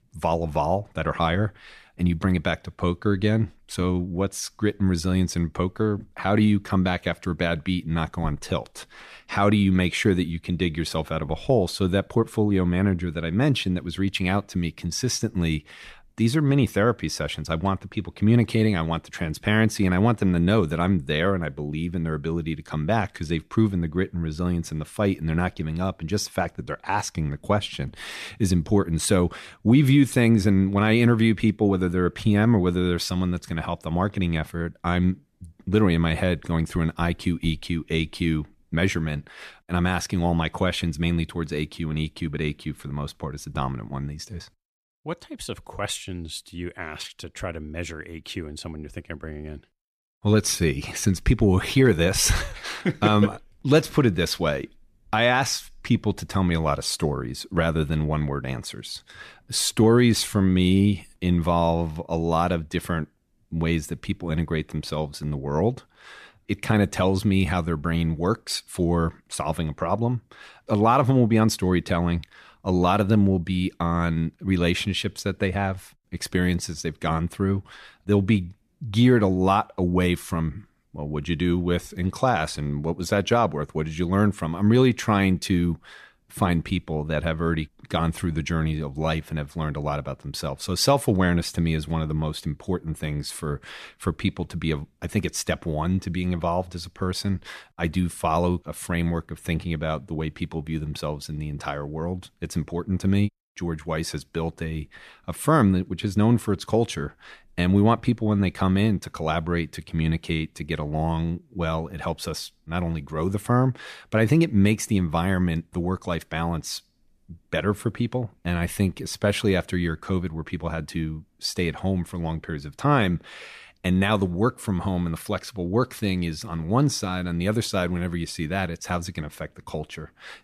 vol, that are higher and you bring it back to poker again. So, what's grit and resilience in poker? How do you come back after a bad beat and not go on tilt? How do you make sure that you can dig yourself out of a hole? So, that portfolio manager that I mentioned that was reaching out to me consistently. These are mini therapy sessions. I want the people communicating. I want the transparency and I want them to know that I'm there and I believe in their ability to come back because they've proven the grit and resilience in the fight and they're not giving up. And just the fact that they're asking the question is important. So we view things. And when I interview people, whether they're a PM or whether they're someone that's going to help the marketing effort, I'm literally in my head going through an IQ, EQ, AQ measurement. And I'm asking all my questions mainly towards AQ and EQ, but AQ for the most part is the dominant one these days. What types of questions do you ask to try to measure AQ in someone you're thinking of bringing in? Well, let's see. Since people will hear this, um, let's put it this way. I ask people to tell me a lot of stories rather than one word answers. Stories for me involve a lot of different ways that people integrate themselves in the world. It kind of tells me how their brain works for solving a problem. A lot of them will be on storytelling. A lot of them will be on relationships that they have, experiences they've gone through. They'll be geared a lot away from, well, what'd you do with in class and what was that job worth? What did you learn from? I'm really trying to find people that have already gone through the journey of life and have learned a lot about themselves so self-awareness to me is one of the most important things for for people to be I think it's step one to being involved as a person I do follow a framework of thinking about the way people view themselves in the entire world it's important to me George Weiss has built a, a firm that, which is known for its culture. And we want people, when they come in, to collaborate, to communicate, to get along well. It helps us not only grow the firm, but I think it makes the environment, the work life balance. Better for people. And I think, especially after your COVID, where people had to stay at home for long periods of time. And now the work from home and the flexible work thing is on one side, on the other side, whenever you see that, it's how's it going to affect the culture?